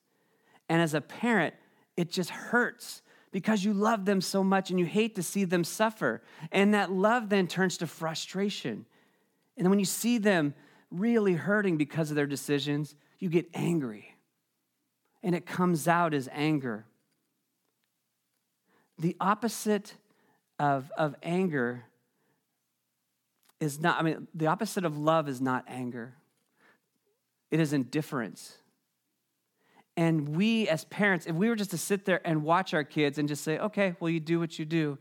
And as a parent, it just hurts because you love them so much and you hate to see them suffer. And that love then turns to frustration. And when you see them really hurting because of their decisions, you get angry. And it comes out as anger. The opposite of, of anger is not, I mean, the opposite of love is not anger, it is indifference. And we as parents, if we were just to sit there and watch our kids and just say, okay, well, you do what you do,